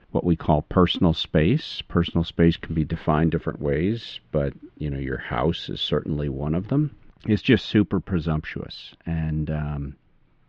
what we call personal space. Personal space can be defined different ways, but, you know, your house is certainly one of them it's just super presumptuous and um,